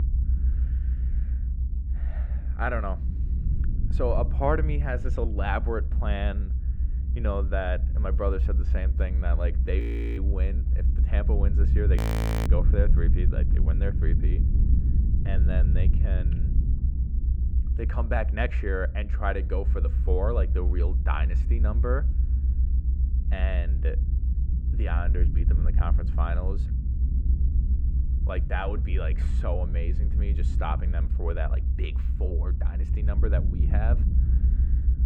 i don't know so a part of me has this elaborate plan you know that and my brother said the same thing that like they win if the tampa wins this year they go for their 3 peat like they win their 3 peat and then they can they come back next year and try to go for the four like the real dynasty number and the islanders beat them in the conference finals like that would be like so amazing to me just stopping them for that like big four dynasty number that we have